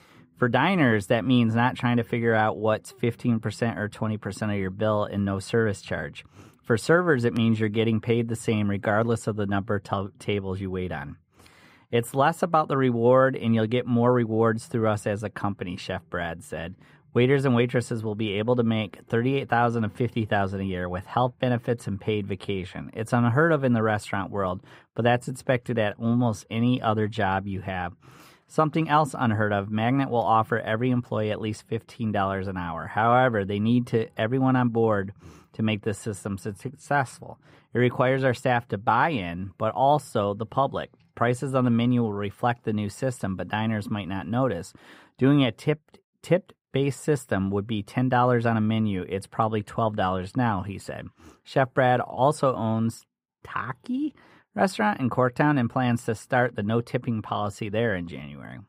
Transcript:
for diners that means not trying to figure out what's 15% or 20% of your bill and no service charge for servers it means you're getting paid the same regardless of the number of t- tables you wait on it's less about the reward and you'll get more rewards through us as a company chef brad said waiters and waitresses will be able to make 38,000 to 50,000 a year with health benefits and paid vacation it's unheard of in the restaurant world but that's expected at almost any other job you have Something else unheard of, Magnet will offer every employee at least fifteen dollars an hour. However, they need to everyone on board to make this system successful. It requires our staff to buy in, but also the public. Prices on the menu will reflect the new system, but diners might not notice. Doing a tipped tipped based system would be ten dollars on a menu. It's probably twelve dollars now, he said. Chef Brad also owns Taki. Restaurant in Corktown and plans to start the no tipping policy there in January.